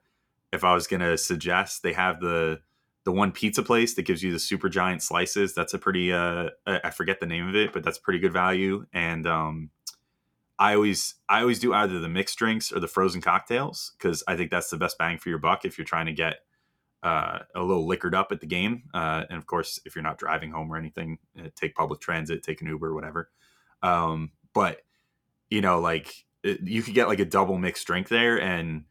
if i was gonna suggest they have the the one pizza place that gives you the super giant slices that's a pretty uh i forget the name of it but that's pretty good value and um I always, I always do either the mixed drinks or the frozen cocktails because I think that's the best bang for your buck if you're trying to get uh, a little liquored up at the game. Uh, and of course, if you're not driving home or anything, uh, take public transit, take an Uber, whatever. Um, but you know, like it, you could get like a double mixed drink there, and